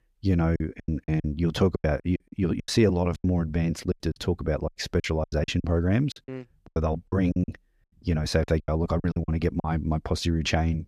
you know and, and you'll talk about you you'll, you'll see a lot of more advanced lifters talk about like specialization programs mm. where they'll bring you know say if they go look i really want to get my my posterior chain